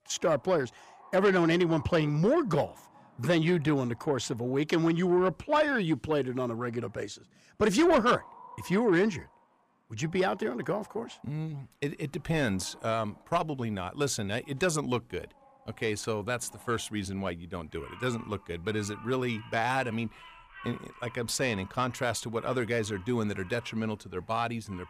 star players, ever known anyone playing more golf than you do in the course of a week. And when you were a player, you played it on a regular basis. But if you were hurt, if you were injured. Would you be out there on the golf course? Mm, it, it depends. Um, probably not. Listen, it doesn't look good. Okay, so that's the first reason why you don't do it. It doesn't look good. But is it really bad? I mean, in, like I'm saying, in contrast to what other guys are doing that are detrimental to their bodies and their